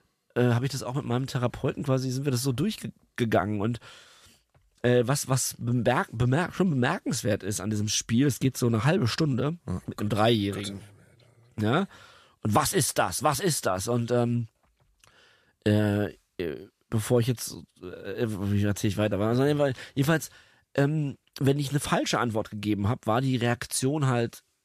habe ich das auch mit meinem Therapeuten quasi sind wir das so durchgegangen und äh, was was bemerk- bemerk- schon bemerkenswert ist an diesem Spiel, es geht so eine halbe Stunde oh, mit Gott, einem dreijährigen. Gott ja und was ist das, was ist das und ähm, äh, bevor ich jetzt äh, erzähle ich weiter also jedenfalls, ähm, wenn ich eine falsche Antwort gegeben habe, war die Reaktion halt